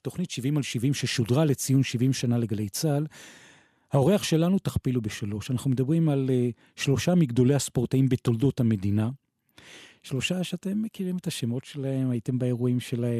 תוכנית 70 על 70 ששודרה לציון 70 שנה לגלי צה"ל, האורח שלנו תכפילו בשלוש, אנחנו מדברים על שלושה מגדולי הספורטאים בתולדות המדינה. שלושה שאתם מכירים את השמות שלהם, הייתם באירועים